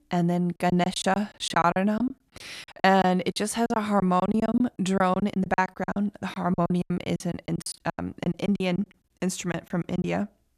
and then Ganesha Sharanam. And it just has a harmonium drone in the background. The harmonium is an, inst- um, an Indian instrument from india